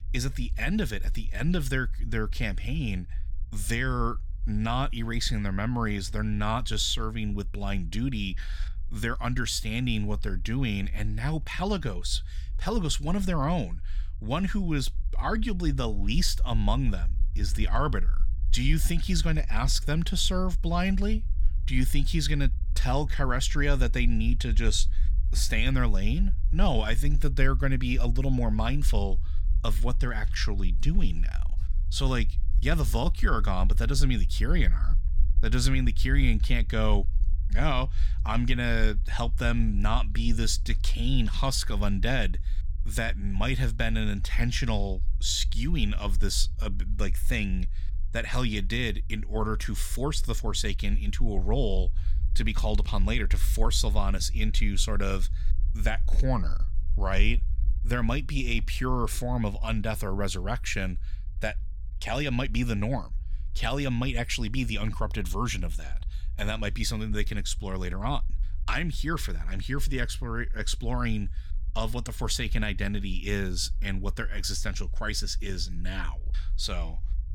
Is at the end of it, at the end of their, their campaign, they're not erasing their memories. They're not just serving with blind duty. They're understanding what they're doing. And now, Pelagos, Pelagos, one of their own. One who is arguably the least among them is the Arbiter. Do you think he's going to ask them to serve blindly? Do you think he's going to tell Chirestria that they need to just stay in their lane? No, I think that they're going to be a little more mindful of what they're actually doing now. So, like, yeah, the Valkyrie are gone, but that doesn't mean the Kyrian are. That doesn't mean the Kyrian can't go, no, I'm going to help them not be this decaying husk of undead. That might have been an intentional skewing of this uh, like thing that Helia did in order to force the Forsaken into a role to be called upon later to force Sylvanas into sort of that corner. Right there might be a pure form of undeath or resurrection that Kalia might be the norm. Kalia might actually be the uncorrupted version of that, and that might be something that they can explore later on. I'm here for that. I'm here for the exploring. Of what the Forsaken identity is and what their existential crisis is now. So